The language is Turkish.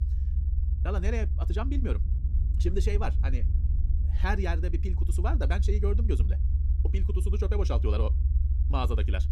da nereye atacağım bilmiyorum. Şimdi şey var. Hani her yerde bir pil kutusu var da ben şeyi gördüm gözümle. O pil kutusunu çöpe boşaltıyorlar o mağazadakiler.